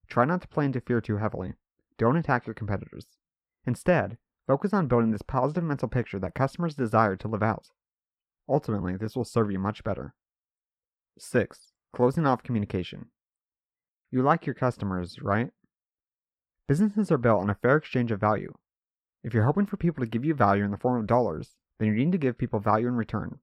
Try not to play into fear too heavily. Don't attack your competitors. Instead, focus on building this positive mental picture that customers desire to live out. Ultimately, this will serve you much better. 6. Closing off communication. You like your customers, right? Businesses are built on a fair exchange of value. If you're hoping for people to give you value in the form of dollars, then you need to give people value in return.